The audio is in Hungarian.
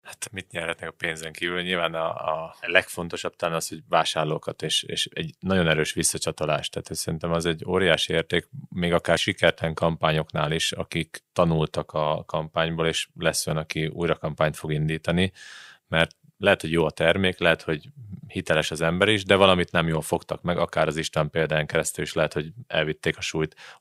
Hát, mit nyerhetnek a pénzen kívül? Nyilván a, a legfontosabb talán az, hogy vásárlókat és, és egy nagyon erős visszacsatolást. Tehát hogy szerintem az egy óriási érték, még akár sikertelen kampányoknál is, akik tanultak a kampányból, és lesz olyan, aki újra kampányt fog indítani, mert lehet, hogy jó a termék, lehet, hogy hiteles az ember is, de valamit nem jól fogtak meg, akár az Isten példán keresztül is lehet, hogy elvitték a súlyt